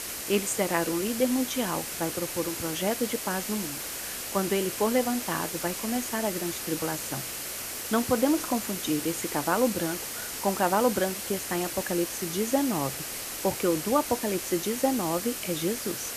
Ele será um líder mundial que vai propor um projeto de paz no mundo. Quando ele for levantado, vai começar a grande tribulação. Não podemos confundir esse cavalo branco com o cavalo branco que está em Apocalipse 19, porque o do Apocalipse 19 é Jesus.